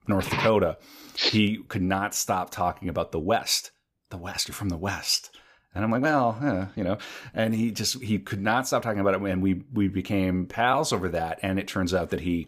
North Dakota, he could not stop talking about the West. The West. You're from the West. And I'm like, well, eh, you know, and he just he could not stop talking about it, and we we became pals over that. And it turns out that he